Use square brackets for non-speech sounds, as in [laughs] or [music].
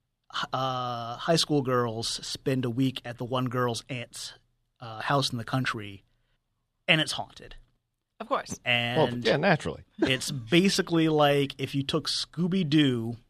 uh, high school girls spend a week at the one girl's aunt's uh, house in the country, and it's haunted. Of course, and well, yeah, naturally, [laughs] it's basically like if you took Scooby Doo,